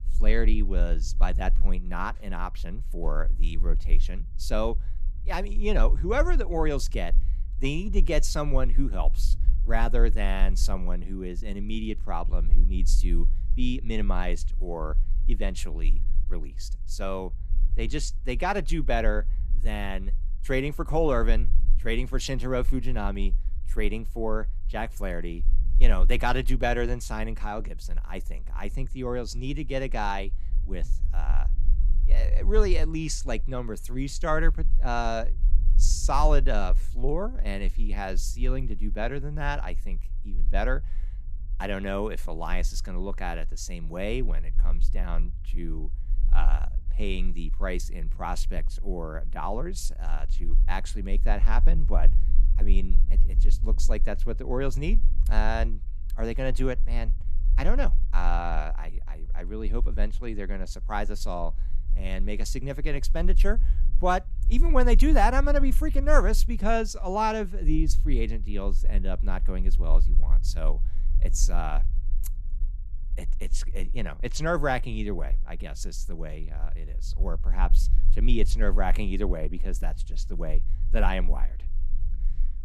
flaherty was by that point not an option for the rotation so i mean you know whoever the orioles get they need to get someone who helps rather than someone who is an immediate problem who needs to be minimized or eventually released so they just they got to do better than trading for cole irvin trading for shintaro fujinami trading for jack flaherty you know they got to do better than signing kyle gibson i think i think the orioles need to get a guy with uh really at least like number three starter uh Solid uh, floor, and if he has ceiling to do better than that, I think even better. I don't know if Elias is going to look at it the same way when it comes down to uh, paying the price in prospects or dollars uh, to actually make that happen. But I mean, it, it just looks like that's what the Orioles need, and are they going to do it, man? I don't know. Uh, I, I I really hope eventually they're going to surprise us all and make a significant expenditure, but. Even when they do that, I'm going to be freaking nervous because a lot of these free agent deals end up not going as well as you want. So it's, uh, it, it's it, you know it's nerve wracking either way. I guess it's the way uh, it is, or perhaps to me it's nerve wracking either way because that's just the way that I am wired.